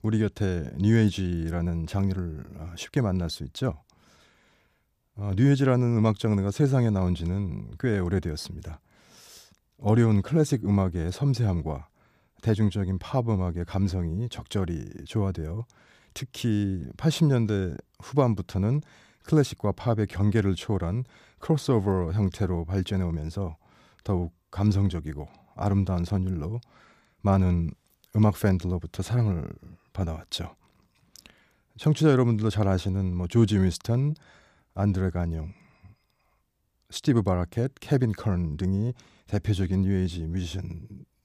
우리 곁에 뉴에이지라는 장르를 쉽게 만날 수 있죠. 뉴에이지라는 음악 장르가 세상에 나온지는 꽤 오래되었습니다. 어려운 클래식 음악의 섬세함과 대중적인 팝 음악의 감성이 적절히 조화되어 특히 80년대 후반부터는 클래식과 팝의 경계를 초월한 크로스오버 형태로 발전해 오면서 더욱 감성적이고 아름다운 선율로 많은 음악 팬들로부터 사랑을 받아왔죠. 청취자 여러분들도 잘 아시는 뭐 조지 미스턴, 안드레 가뇽, 스티브 바라켓, 케빈 커 등이 대표적인 뉴에이지